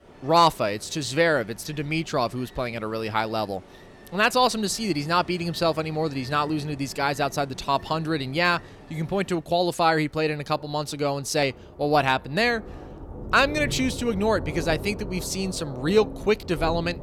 Rafa, it's to Zverev, it's to Dimitrov, who was playing at a really high level. And that's awesome to see that he's not beating himself anymore, that he's not losing to these guys outside the top 100. And yeah, you can point to a qualifier he played in a couple months ago and say, well, what happened there? I'm going to choose to ignore it because I think that we've seen some real quick development